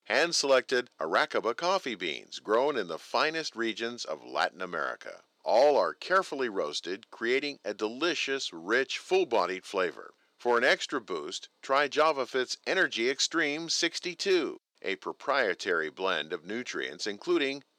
Hand-selected Aracaba coffee beans, grown in the finest regions of Latin America, all are carefully roasted, creating a delicious, rich, full-bodied flavor. For an extra boost, try JavaFit's Energy Extreme 62, a proprietary blend of nutrients including